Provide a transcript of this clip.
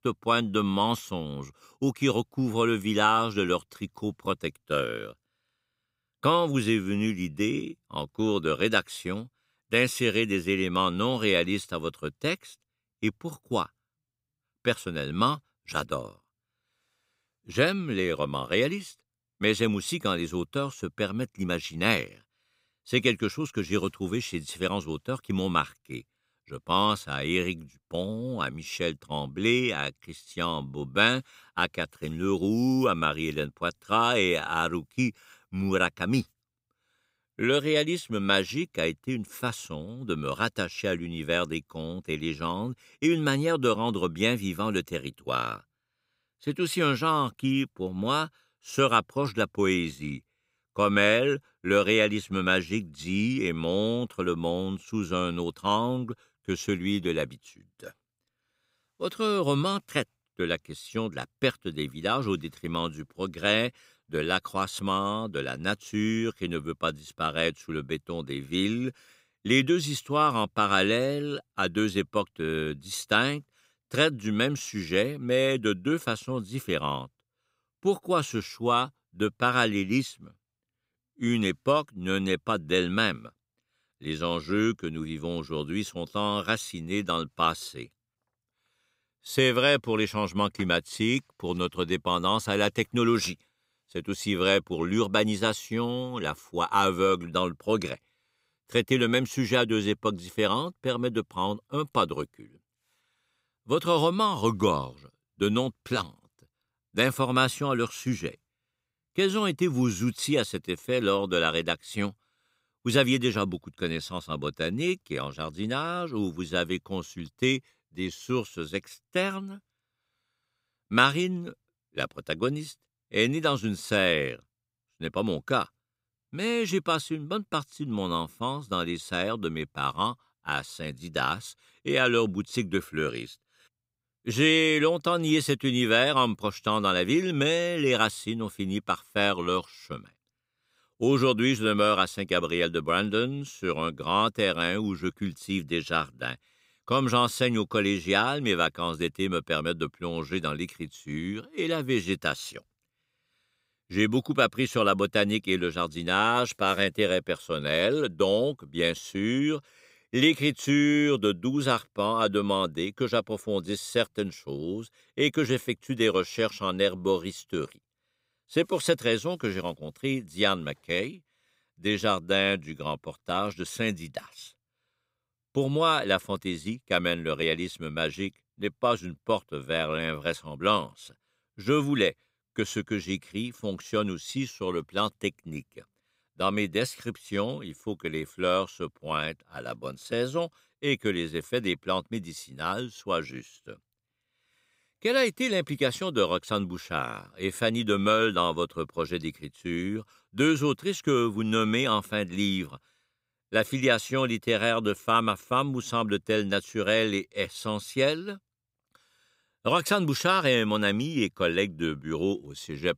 pointes de mensonges ou qui recouvrent le village de leur tricot protecteur. Quand vous est venue l'idée, en cours de rédaction, D'insérer des éléments non réalistes à votre texte et pourquoi Personnellement, j'adore. J'aime les romans réalistes, mais j'aime aussi quand les auteurs se permettent l'imaginaire. C'est quelque chose que j'ai retrouvé chez différents auteurs qui m'ont marqué. Je pense à Éric Dupont, à Michel Tremblay, à Christian Bobin, à Catherine Leroux, à Marie-Hélène Poitras et à Haruki Murakami. Le réalisme magique a été une façon de me rattacher à l'univers des contes et légendes, et une manière de rendre bien vivant le territoire. C'est aussi un genre qui, pour moi, se rapproche de la poésie. Comme elle, le réalisme magique dit et montre le monde sous un autre angle que celui de l'habitude. Votre roman traite de la question de la perte des villages au détriment du progrès, de l'accroissement de la nature qui ne veut pas disparaître sous le béton des villes, les deux histoires en parallèle, à deux époques distinctes, traitent du même sujet, mais de deux façons différentes. Pourquoi ce choix de parallélisme Une époque ne n'est pas d'elle-même. Les enjeux que nous vivons aujourd'hui sont enracinés dans le passé. C'est vrai pour les changements climatiques, pour notre dépendance à la technologie. C'est aussi vrai pour l'urbanisation, la foi aveugle dans le progrès. Traiter le même sujet à deux époques différentes permet de prendre un pas de recul. Votre roman regorge de noms de plantes, d'informations à leur sujet. Quels ont été vos outils à cet effet lors de la rédaction Vous aviez déjà beaucoup de connaissances en botanique et en jardinage, ou vous avez consulté des sources externes Marine, la protagoniste, est né dans une serre. Ce n'est pas mon cas, mais j'ai passé une bonne partie de mon enfance dans les serres de mes parents à Saint-Didas et à leur boutique de fleuriste. J'ai longtemps nié cet univers en me projetant dans la ville, mais les racines ont fini par faire leur chemin. Aujourd'hui, je demeure à Saint-Gabriel de Brandon, sur un grand terrain où je cultive des jardins. Comme j'enseigne au collégial, mes vacances d'été me permettent de plonger dans l'écriture et la végétation. J'ai beaucoup appris sur la botanique et le jardinage par intérêt personnel, donc, bien sûr, l'écriture de douze arpents a demandé que j'approfondisse certaines choses et que j'effectue des recherches en herboristerie. C'est pour cette raison que j'ai rencontré Diane McKay, des jardins du Grand Portage de Saint-Didas. Pour moi, la fantaisie qu'amène le réalisme magique n'est pas une porte vers l'invraisemblance. Je voulais, que ce que j'écris fonctionne aussi sur le plan technique. Dans mes descriptions, il faut que les fleurs se pointent à la bonne saison et que les effets des plantes médicinales soient justes. Quelle a été l'implication de Roxane Bouchard et Fanny de Meul dans votre projet d'écriture, deux autrices que vous nommez en fin de livre La filiation littéraire de femme à femme vous semble-t-elle naturelle et essentielle Roxane Bouchard est mon amie et collègue de bureau au cégep